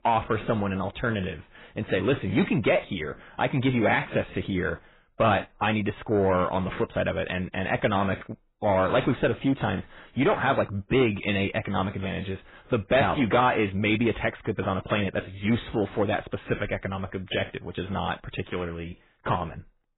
offer someone an alternative and say, listen, you can get here, I can give you access to here. But I need to score on the flip side of it, and, and economic are, like we've said a few times, you don't have like big in a economic advantages. The best no. you got is maybe a tech skip is on a planet that's useful for that specific economic objective, which is not particularly common.